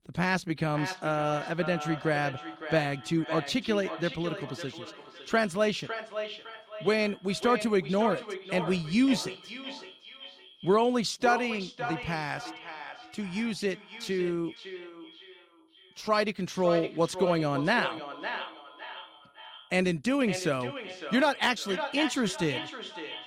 the past becomes a uh, evidentiary grab bag to articulate their political positions translation when we start to ignore it and we use it, we're only studying the past to use it to try to control what's going on now. And in doing so, you're not actually interested